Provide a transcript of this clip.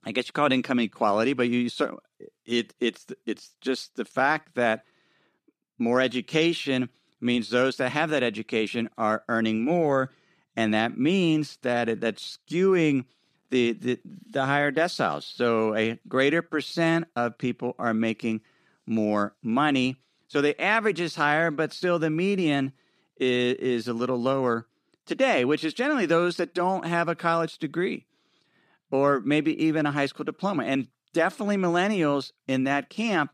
I guess you call it income inequality, but you it it's it's just the fact that more education means those that have that education are earning more, and that means that it, that's skewing. The, the, the higher deciles. So, a greater percent of people are making more money. So, the average is higher, but still the median is, is a little lower today, which is generally those that don't have a college degree or maybe even a high school diploma. And definitely, millennials in that camp